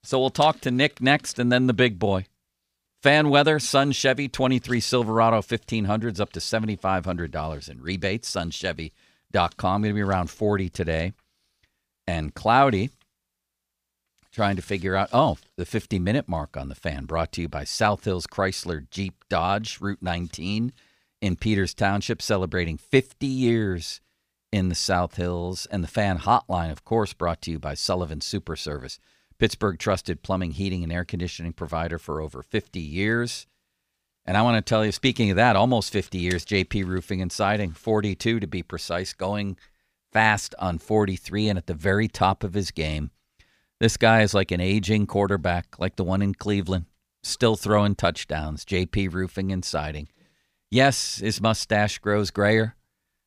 so we'll talk to nick next and then the big boy fan weather sun chevy 23 silverado 1500s up to $7500 in rebates sunchevy.com going to be around 40 today and cloudy trying to figure out oh the 50 minute mark on the fan brought to you by South Hills Chrysler Jeep Dodge Route 19 in Peters Township celebrating 50 years in the South Hills and the fan hotline of course brought to you by Sullivan Super Service Pittsburgh trusted plumbing, heating, and air conditioning provider for over 50 years. And I want to tell you, speaking of that, almost 50 years, JP Roofing and Siding, 42 to be precise, going fast on 43 and at the very top of his game. This guy is like an aging quarterback, like the one in Cleveland, still throwing touchdowns, JP Roofing and Siding. Yes, his mustache grows grayer,